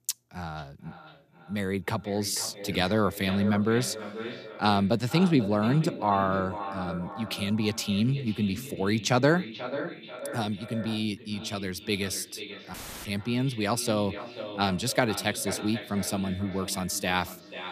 uh, married couples together yeah. or family members um, but the things we've learned are um, you can be a team you can be for each other um, you can be each other's biggest um, champions. We also um, just got a text this week from someone who works on staff